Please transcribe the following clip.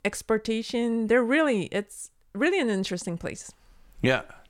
exportation? They're really it's really an interesting place. Yeah,